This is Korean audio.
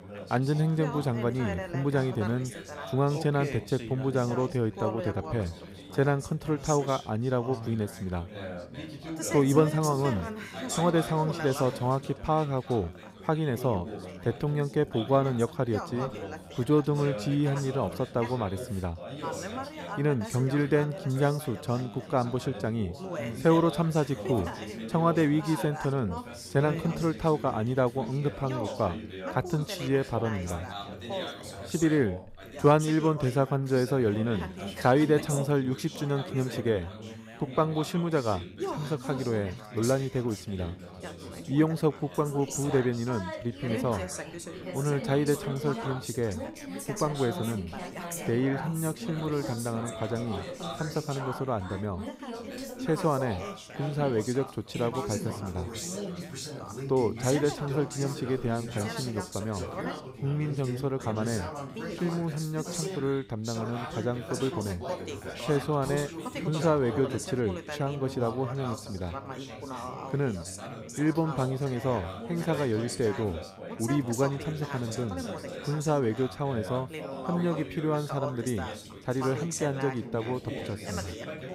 안전행정부장관이 본부장이 되는 중앙재난대책본부장으로 되어 있다고 대답해 재난 컨트롤타워가 아니라고 부인했습니다. 또 이번 상황은 청와대 상황실에서 정확히 파악하고 확인해서 대통령께 보고하는 역할이었지 구조 등을 지휘한 일은 없었다고 말했습니다. 이는 경질된 김장수 전 국가안보실장이 세월호 참사 직후 청와대 위기센터는 재난 컨트롤 타워가 아니라고 언급한 것과 같은 취지의 발언입니다. 11일, 주한일본대사관저에서 열리는 자위대 창설 60주년 기념식에 국방부 실무자가 참석하기로 해 논란이 되고 있습니다. 위용섭 국방부 부대변인은 브리핑에서 오늘 자위대 창설 기념식에 국방부에서는 대일 협력 실무를 담당하는 과장이 참석하는 것으로 안다며 최소한의 군사 외교적 조치라고 밝혔습니다. 또 자위대 창설 기념식에 대한 관심이 높다며 국민 정서를 감안해 실무 협력 창구를 담당하는 과장급을 보내 최소한의 군사 외교 조치를 취한 것이라고 해명했습니다. 그는 일본 방위성에서 행사가 열릴 때에도 우리 무관이 참석하는 등 군사 외교 차원에서 협력이 필요한 사람들이 자리를 함께한 적이 있다고 덧붙였습니다.